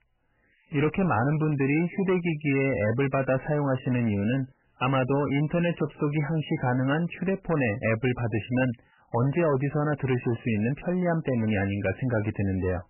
이렇게 많은 분들이 휴대기기에 앱을 받아 사용하시는 이유는 아마도 인터넷 접속이 항시 가능한 휴대폰에 앱을 받으시면 언제 어디서나 들으실 수 있는 편리함 때문이 아닌가 생각이 드는데요.